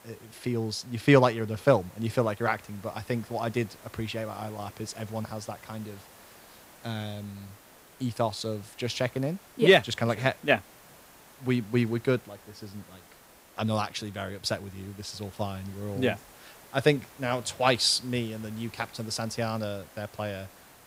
it feels you feel like you're in a film and you feel like you're acting but I think what I did appreciate about I Lap is everyone has that kind of um ethos of just checking in. Yeah. yeah. Just kind of like he- yeah. We we were good like this isn't like I'm not actually very upset with you. This is all fine. We're all Yeah. I think now twice me and the new captain of the santiana their player